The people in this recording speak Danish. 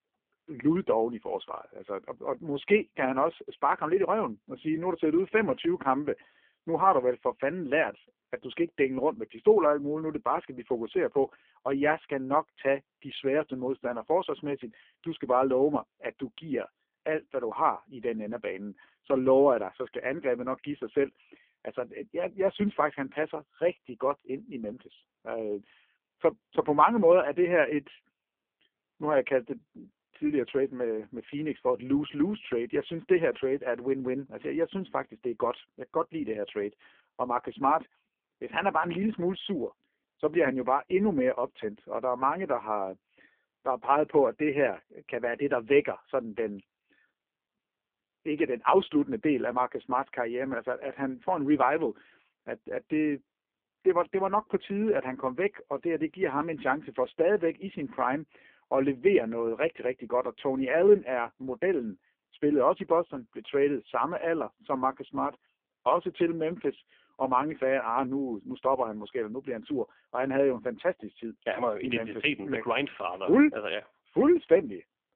luddoven i forsvaret. Altså, og, og, måske kan han også sparke ham lidt i røven og sige, nu har du siddet ud 25 kampe, nu har du vel for fanden lært, at du skal ikke dænge rundt med pistoler og alt muligt, nu er det bare, skal vi fokusere på, og jeg skal nok tage de sværeste modstandere forsvarsmæssigt. Du skal bare love mig, at du giver alt, hvad du har i den anden banen. Så lover jeg dig, så skal angrebet nok give sig selv. Altså, jeg, jeg synes faktisk, at han passer rigtig godt ind i Memphis. Så, så på mange måder er det her et, nu har jeg kaldt det tidligere trade med, med Phoenix for et lose-lose trade. Jeg synes, det her trade er et win-win. Altså, jeg, jeg, synes faktisk, det er godt. Jeg kan godt lide det her trade. Og Marcus Smart, hvis han er bare en lille smule sur, så bliver han jo bare endnu mere optændt. Og der er mange, der har, der har peget på, at det her kan være det, der vækker sådan den, ikke den afsluttende del af Marcus Smarts karriere, men altså, at han får en revival. At, at det, det, var, det... var, nok på tide, at han kom væk, og det, det giver ham en chance for væk i sin prime og leverer noget rigtig, rigtig godt. Og Tony Allen er modellen, spillede også i Boston, blev tradet samme alder som Marcus Smart, også til Memphis, og mange sagde, at ah, nu, nu stopper han måske, eller nu bliver han sur. Og han havde jo en fantastisk tid. Ja, han var jo identiteten, Memphis the med grindfather. Fuld, altså, ja. Fuldstændig.